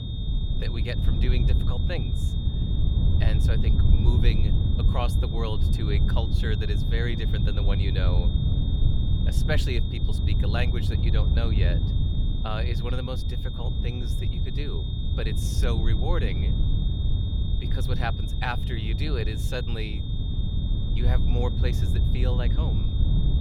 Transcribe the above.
that we get from doing difficult things. And so I think moving across the world to a culture that is very different than the one you know especially if people speak a language that you don't know yet uh, is one of the most difficult things that you could do but it's so rewarding because what happens after you do it is suddenly you have more places that feel like home